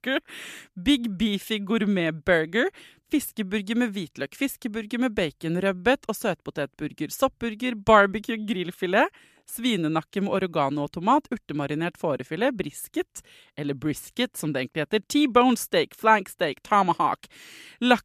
Big Beefy Gourmet Burger, Fiskeburger med hvitløk, Fiskeburger med bacon, rødbet og søtpotetburger, soppburger, barbecue, grillfilet. Svinenakke med oregan og tomat. Urtemarinert fårefilet. Brisket. Eller brisket som det egentlig heter. t bone steak. Flank steak. Tomahawk.